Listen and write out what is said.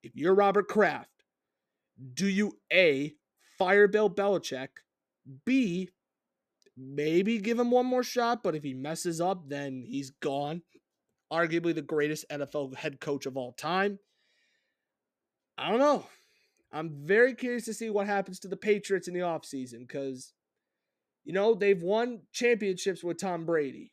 if you're Robert Kraft, do you A fire Bill Belichick? B maybe give him one more shot, but if he messes up, then he's gone. Arguably the greatest NFL head coach of all time. I don't know. I'm very curious to see what happens to the Patriots in the offseason. Because, you know, they've won championships with Tom Brady.